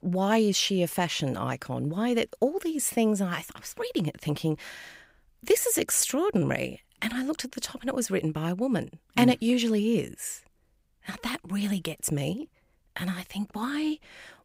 Why is she a fashion icon why that all these things and I, I was reading it thinking. This is extraordinary, and I looked at the top and it was written by a woman and mm. it usually is Now that really gets me and I think why